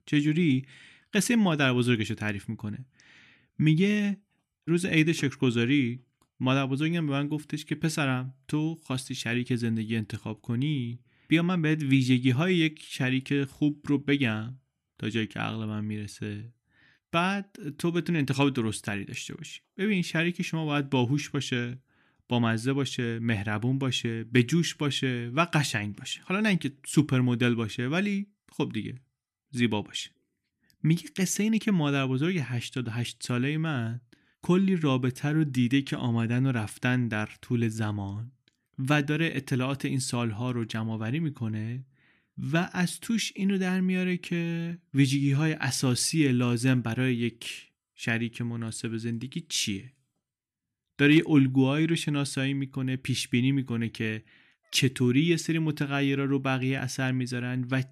چه جوری قصه مادر بزرگش رو تعریف میکنه میگه روز عید شکرگزاری مادر بزرگم به من گفتش که پسرم تو خواستی شریک زندگی انتخاب کنی بیا من بهت ویژگی های یک شریک خوب رو بگم تا جایی که عقل من میرسه بعد تو بتونی انتخاب درست تری داشته باشی ببین شریک شما باید باهوش باشه با مزه باشه مهربون باشه به جوش باشه و قشنگ باشه حالا نه اینکه سوپر مدل باشه ولی خب دیگه زیبا باشه میگه قصه اینه که مادربزرگ 88 ساله من کلی رابطه رو دیده که آمدن و رفتن در طول زمان و داره اطلاعات این سالها رو جمعوری میکنه و از توش این رو در میاره که ویژگی های اساسی لازم برای یک شریک مناسب زندگی چیه؟ داره یه الگوهایی رو شناسایی میکنه پیشبینی میکنه که چطوری یه سری متغیرا رو بقیه اثر میذارن و